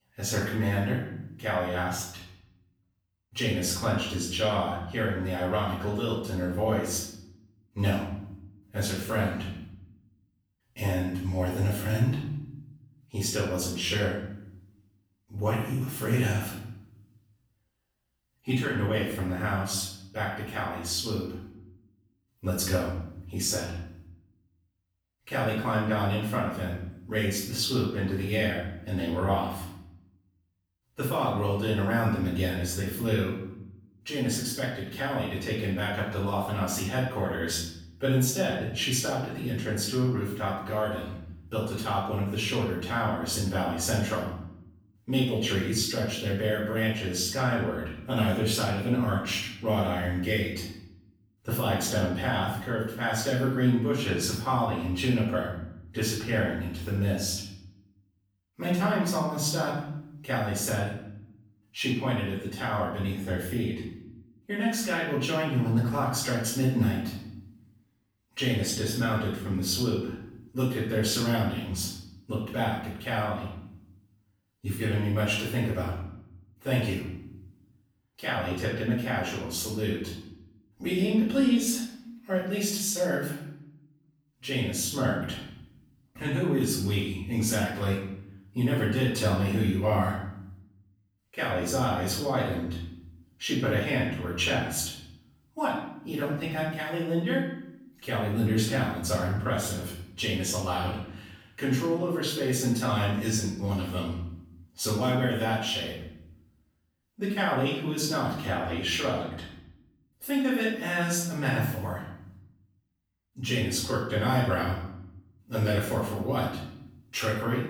as her commander? Callie asked. Janus clenched his jaw, hearing the ironic lilt in her voice. No, as her friend. And more than a friend? He still wasn't sure. What are you afraid of? He turned away from the house, back to Callie's swoop. Let's go, he said. Callie climbed on in front of him, raised the swoop into the air, and they were off. The fog rolled in around them again as they flew. Janus expected Callie to take him back up to Lothanasi headquarters, but instead she stopped at the entrance to a rooftop garden built atop one of the shorter towers in Valley Central. Maple trees stretched their bare branches skyward on either side of an arched, wrought iron gate. The flagstone path curved past evergreen bushes of holly and juniper, disappearing into the mist. My time's almost up, Callie said. She pointed at the tower beneath their feet. Your next guide will join you when the clock strikes midnight. Janus dismounted from the swoop, looked at their surroundings, looked back at Callie. You've given me much to think about. Thank you. Callie tipped him a casual salute. We aim to please, or at least to serve. Janus smirked. And who is we, exactly? You never did tell me who you are. Callie's eyes widened. She put a hand to her chest. What, you don't think I'm Callie Linder? Callie Linder's talents are impressive, Janus allowed. Control over space and time isn't one of them. So, why wear that shape? The Kali who is not Kali shrugged. Think of it as a metaphor. Janus quirked an eyebrow. A metaphor for what? Trickery?